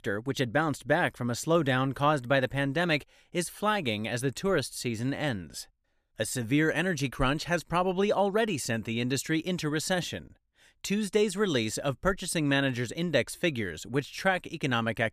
which had bounced back from a slowdown caused by the pandemic, is flagging as the tourist season ends. A severe energy crunch has probably already sent the industry into recession. Tuesday's release of purchasing managers' index figures, which track economic